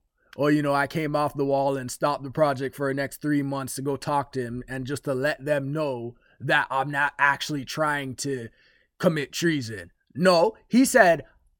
Or, well, you know, I came off the wall and stopped the project for the next three months to go talk to him and just to let them know that I'm not actually trying to commit treason. No, he said,